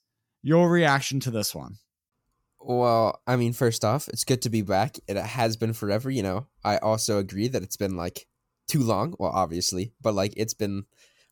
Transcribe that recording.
your reaction to this one? Well, I mean, first off, it's good to be back. It has been forever. You know, I also agree that it's been like too long. Well, obviously, but like it's been.